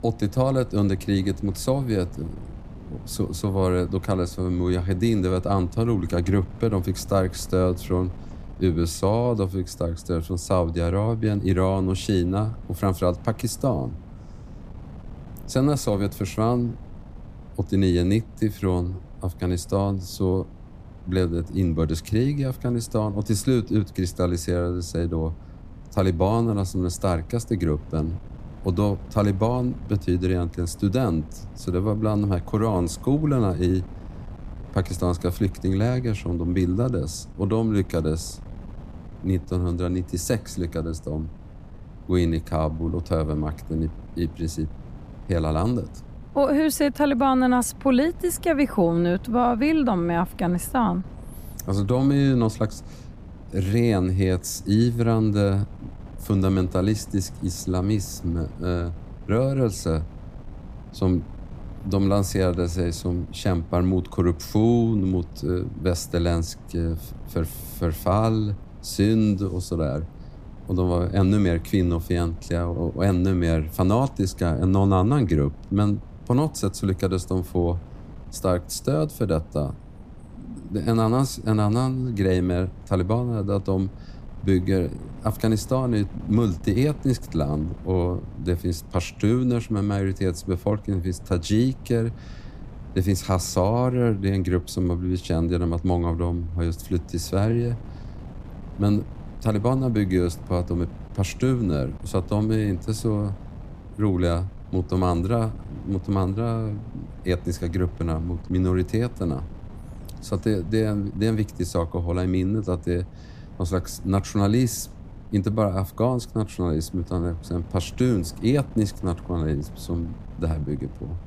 80-talet under kriget mot Sovjet så, så var det, då kallades det för mujahedin. Det var ett antal olika grupper. De fick starkt stöd från USA, de fick starkt stöd från Saudiarabien, Iran och Kina och framförallt Pakistan. Sen när Sovjet försvann 89-90 från Afghanistan så blev det ett inbördeskrig i Afghanistan och till slut utkristalliserade sig då talibanerna som den starkaste gruppen och då, Taliban betyder egentligen student, så det var bland de här koranskolorna i pakistanska flyktingläger som de bildades och de lyckades, 1996 lyckades de gå in i Kabul och ta över makten i, i princip hela landet. Och Hur ser talibanernas politiska vision ut? Vad vill de med Afghanistan? Alltså, de är ju någon slags renhetsivrande fundamentalistisk islamism, eh, rörelse, som De lanserade sig som kämpar mot korruption, mot eh, västerländsk eh, för, förfall, synd och sådär. De var ännu mer kvinnofientliga och, och ännu mer fanatiska än någon annan grupp. Men på något sätt så lyckades de få starkt stöd för detta. En, annans, en annan grej med talibanerna är att de Bygger. Afghanistan är ett multietniskt land och det finns pashtuner som är majoritetsbefolkningen. Det finns tajiker, Det finns hasarer. Det är en grupp som har blivit känd genom att många av dem har just flytt till Sverige. Men talibanerna bygger just på att de är pashtuner. Och så att de är inte så roliga mot de andra, mot de andra etniska grupperna, mot minoriteterna. Så att det, det, är en, det är en viktig sak att hålla i minnet. att det någon slags nationalism, inte bara afghansk nationalism, utan också en pashtunsk etnisk nationalism som det här bygger på.